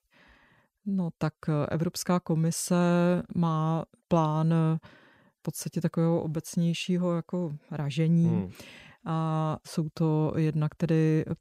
No, tak Evropská komise má plán, v podstatě takového obecnějšího jako ražení. Hmm. A jsou to jednak tedy